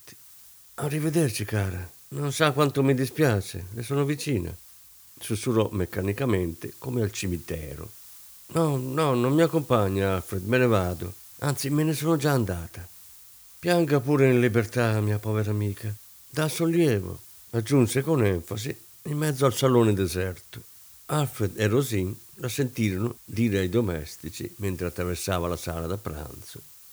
Arrivederci, cara. Non sa quanto mi dispiace, le sono vicina, sussurrò meccanicamente come al cimitero. No, no, non mi accompagna Alfred, me ne vado. Anzi, me ne sono già andata. Pianga pure in libertà, mia povera amica. Dal sollievo, aggiunse con enfasi, in mezzo al salone deserto. Alfred e Rosin la sentirono dire ai domestici, mentre attraversava la sala da pranzo.